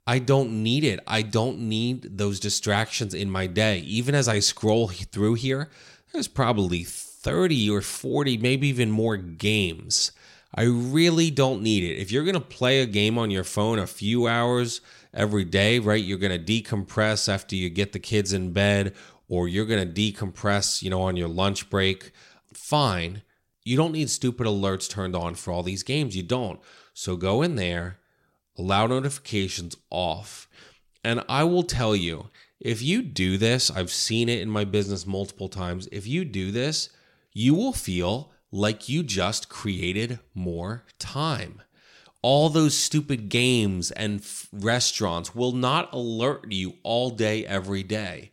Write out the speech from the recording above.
I don't need it. I don't need those distractions in my day. Even as I scroll through here, there's probably 30 or 40, maybe even more games. I really don't need it. If you're gonna play a game on your phone a few hours every day, right, you're gonna decompress after you get the kids in bed, or you're gonna decompress, you know, on your lunch break, fine. You don't need stupid alerts turned on for all these games. You don't. So go in there, allow notifications off. And I will tell you, if you do this, I've seen it in my business multiple times, if you do this, you will feel like you just created more time all those stupid games and f- restaurants will not alert you all day every day